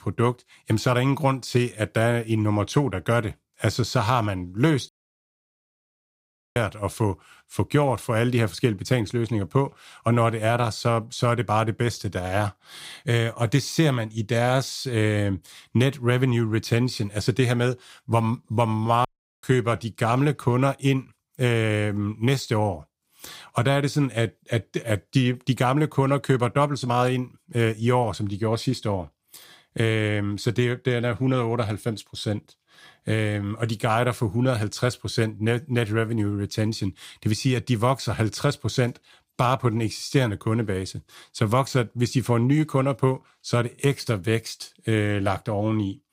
jamen så er der ingen grund til, at der er en nummer to der gør det. Altså så har man løst svært at få få gjort for alle de her forskellige betalingsløsninger på. Og når det er der, så, så er det bare det bedste der er. Og det ser man i deres net revenue retention. Altså det her med hvor hvor meget køber de gamle kunder ind næste år. Og der er det sådan, at, at, at de, de gamle kunder køber dobbelt så meget ind øh, i år, som de gjorde sidste år. Øh, så det, det er der 198 procent. Øh, og de guider for 150 procent net revenue retention. Det vil sige, at de vokser 50 procent bare på den eksisterende kundebase. Så vokser hvis de får nye kunder på, så er det ekstra vækst øh, lagt oveni.